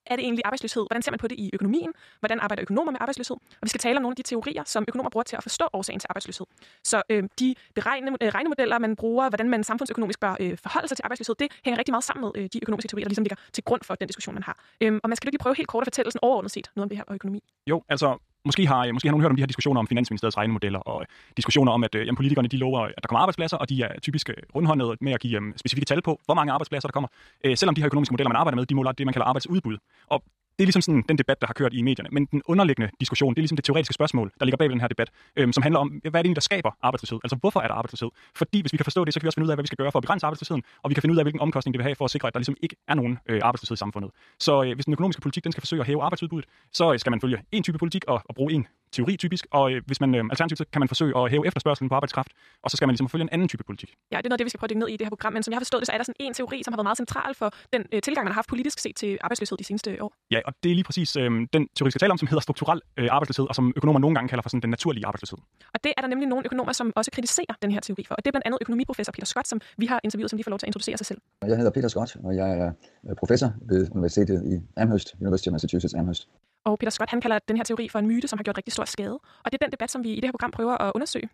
er det egentlig arbejdsløshed? Hvordan ser man på det i økonomien? Hvordan arbejder økonomer med arbejdsløshed? Og vi skal tale om nogle af de teorier, som økonomer bruger til at forstå årsagen til arbejdsløshed. Så øh, de beregnede regnemodeller, man bruger, hvordan man samfundsøkonomisk bør forholde sig til arbejdsløshed, det hænger rigtig meget sammen med de økonomiske teorier, der ligesom ligger til grund for den diskussion, man har. Og man skal du ikke lige prøve helt kort at fortælle sådan overordnet set noget om det her og økonomi? Jo, altså måske har, måske har nogen hørt om de her diskussioner om finansministeriets regnemodeller og Diskussioner om, at øh, jamen, politikerne de lover, at der kommer arbejdspladser, og de er typisk øh, rundhåndet med at give øh, specifikke tal på, hvor mange arbejdspladser der kommer, øh, selvom de her økonomiske modeller, man arbejder med, de måler det, man kalder arbejdsudbud. Og det er ligesom sådan, den debat, der har kørt i medierne. Men den underliggende diskussion, det er ligesom det teoretiske spørgsmål, der ligger bag ved den her debat. Øhm, som handler om, hvad er det egentlig, der skaber arbejdsløshed? Altså, hvorfor er der arbejdsløshed? Fordi, hvis vi kan forstå det, så kan vi også finde ud af, hvad vi skal gøre for at begrænse arbejdsløsheden, og vi kan finde ud af, hvilken omkostning det vil have for at sikre, at der ligesom ikke er nogen øh, arbejdsløshed i samfundet. Så øh, hvis den økonomiske politik, den skal forsøge at hæve arbejdsudbuddet, så øh, skal man følge en type politik og, og bruge en teori typisk, og øh, hvis man øh, alternativt, så kan man forsøge at hæve efterspørgselen på arbejdskraft, og så skal man ligesom forfølge en anden type politik. Ja, det er noget af det, vi skal prøve at dykke ned i det her program. Men som jeg har forstået det, så er der sådan en teori, som har været meget central for den øh, tilgang, man har haft politisk set til arbejdsløshed de seneste år. Ja, og det er lige præcis øh, den teori, vi skal tale om, som hedder strukturel øh, arbejdsløshed, og som økonomer nogle gange kalder for sådan den naturlige arbejdsløshed. Og det er der nemlig nogle økonomer, som også kritiserer den her teori for. Og det er blandt andet økonomiprofessor Peter Scott, som vi har interviewet, som lige får lov til at introducere sig selv. Jeg hedder Peter Scott, og jeg er professor ved Universitetet i Amherst, University of Massachusetts Amherst. Og Peter Scott, han kalder den her teori for en myte, som har gjort rigtig stor skade. Og det er den debat, som vi i det her program prøver at undersøge.